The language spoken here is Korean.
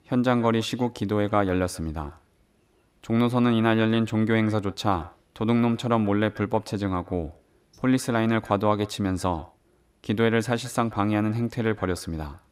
현장거리 시국 기도회가 열렸습니다. 종로서는 이날 열린 종교 행사조차 도둑놈처럼 몰래 불법 체증하고 폴리스 라인을 과도하게 치면서 기도회를 사실상 방해하는 행태를 벌였습니다.